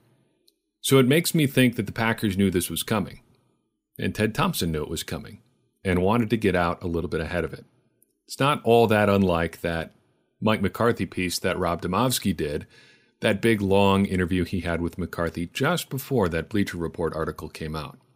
so it makes me think that the Packers knew this was coming, and Ted Thompson knew it was coming, and wanted to get out a little bit ahead of it. It's not all that unlike that Mike McCarthy piece that Rob Domovsky did, that big long interview he had with McCarthy just before that Bleacher Report article came out.